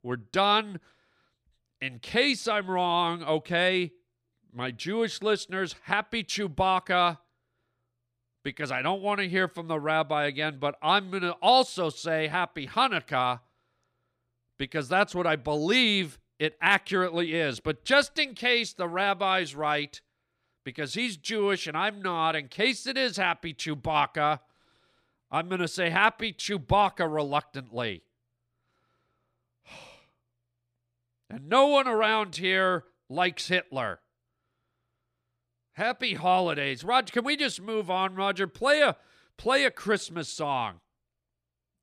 We're done. In case I'm wrong, OK, My Jewish listeners, happy Chewbacca. Because I don't want to hear from the rabbi again, but I'm going to also say Happy Hanukkah because that's what I believe it accurately is. But just in case the rabbi's right, because he's Jewish and I'm not, in case it is Happy Chewbacca, I'm going to say Happy Chewbacca reluctantly. and no one around here likes Hitler. Happy holidays, Roger. Can we just move on, Roger? Play a play a Christmas song.